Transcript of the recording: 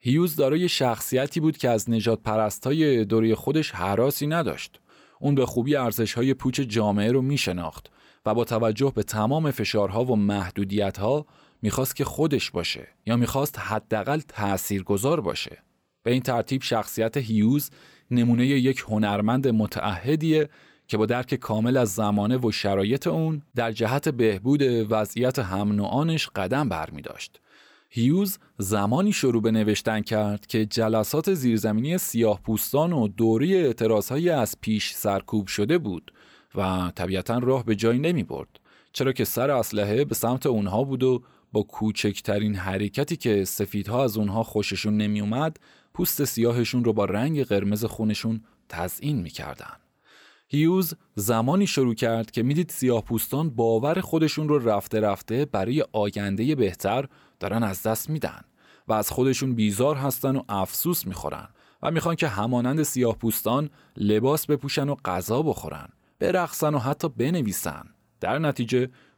هیوز دارای شخصیتی بود که از نجات پرستای دوری خودش حراسی نداشت. اون به خوبی ارزش های پوچ جامعه رو می شناخت و با توجه به تمام فشارها و محدودیت ها که خودش باشه یا می حداقل تأثیر گذار باشه. به این ترتیب شخصیت هیوز نمونه یک هنرمند متعهدیه که با درک کامل از زمانه و شرایط اون در جهت بهبود وضعیت هم قدم بر می داشت. هیوز زمانی شروع به نوشتن کرد که جلسات زیرزمینی سیاه پوستان و دوری اعتراضهایی از پیش سرکوب شده بود و طبیعتا راه به جایی نمی برد چرا که سر اسلحه به سمت اونها بود و با کوچکترین حرکتی که سفیدها از اونها خوششون نمی اومد پوست سیاهشون رو با رنگ قرمز خونشون تزئین می کردن. هیوز زمانی شروع کرد که میدید سیاه پوستان باور خودشون رو رفته رفته برای آینده بهتر دارن از دست میدن و از خودشون بیزار هستن و افسوس میخورن و میخوان که همانند سیاه پوستان لباس بپوشن و غذا بخورن برقصن و حتی بنویسن در نتیجه